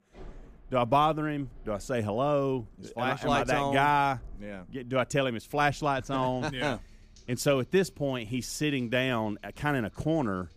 "Do I bother him? Do I say hello? His is flashlight that on? guy? Yeah. Do I tell him his flashlights on? yeah." And so at this point, he's sitting down uh, kind of in a corner